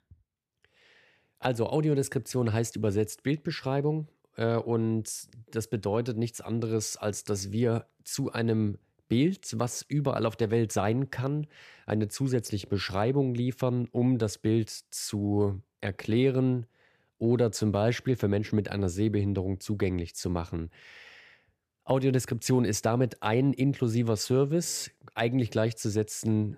Also, Audiodeskription heißt übersetzt Bildbeschreibung. Und das bedeutet nichts anderes, als dass wir zu einem Bild, was überall auf der Welt sein kann, eine zusätzliche Beschreibung liefern, um das Bild zu erklären oder zum Beispiel für Menschen mit einer Sehbehinderung zugänglich zu machen. Audiodeskription ist damit ein inklusiver Service, eigentlich gleichzusetzen,